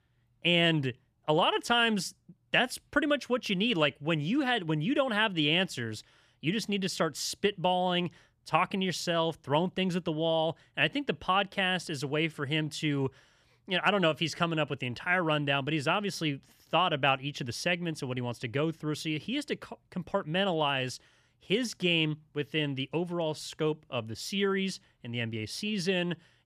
And a lot of times, that's pretty much what you need. Like when you had, when you don't have the answers, you just need to start spitballing, talking to yourself, throwing things at the wall. And I think the podcast is a way for him to. You know, I don't know if he's coming up with the entire rundown, but he's obviously thought about each of the segments and what he wants to go through. So he has to compartmentalize his game within the overall scope of the series and the NBA season.